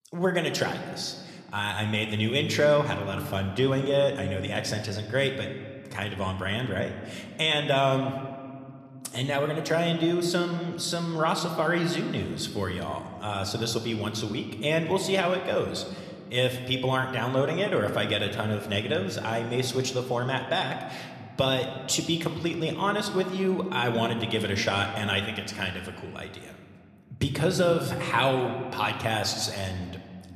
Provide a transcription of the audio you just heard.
we're going to try this I, I made the new intro had a lot of fun doing it i know the accent isn't great but kind of on brand right and um and now we're going to try and do some some Safari Zoo news for y'all. Uh, so, this will be once a week and we'll see how it goes. If people aren't downloading it or if I get a ton of negatives, I may switch the format back. But to be completely honest with you, I wanted to give it a shot and I think it's kind of a cool idea. Because of how podcasts and